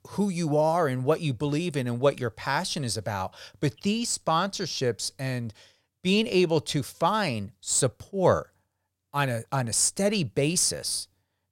who you are and what you believe in and what your passion is about. But these sponsorships and being able to find support on a, on a steady basis